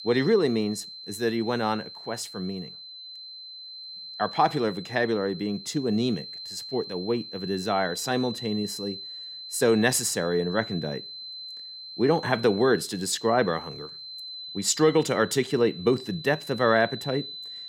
what he really means is that he went on a quest for meaning. Our popular vocabulary being too anemic to support the weight of a desire simultaneously so necessary and recondite, we don't have the words to describe our hunger. We struggle to articulate both the depth of our appetite